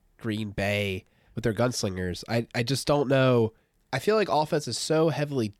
green bay with their gunslingers i i just don't know i feel like offense is so heavily